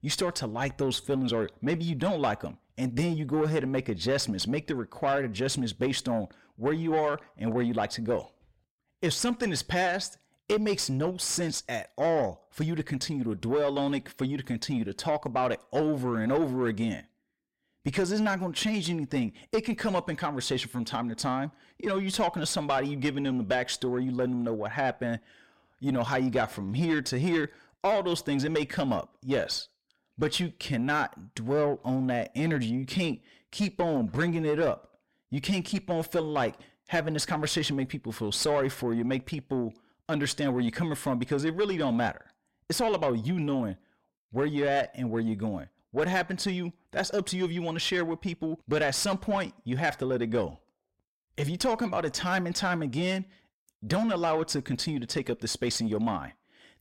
you start to like those feelings, or maybe you don't like them, and then you go ahead and make adjustments, make the required adjustments based on where you are and where you like to go. If something is past it makes no sense at all for you to continue to dwell on it for you to continue to talk about it over and over again because it's not going to change anything it can come up in conversation from time to time you know you're talking to somebody you're giving them the backstory you letting them know what happened you know how you got from here to here all those things it may come up yes but you cannot dwell on that energy you can't keep on bringing it up you can't keep on feeling like having this conversation make people feel sorry for you make people Understand where you're coming from because it really don't matter. It's all about you knowing where you're at and where you're going. What happened to you, that's up to you if you want to share with people. But at some point, you have to let it go. If you're talking about it time and time again, don't allow it to continue to take up the space in your mind.